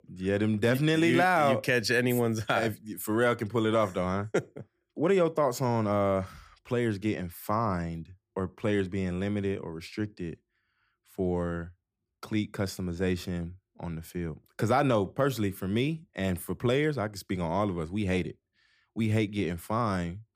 Yeah, them definitely you, you, loud. You catch anyone's eye. If Pharrell can pull it off though, huh? what are your thoughts on uh players getting fined or players being limited or restricted for cleat customization on the field? Cause I know personally for me and for players, I can speak on all of us. We hate it. We hate getting fined.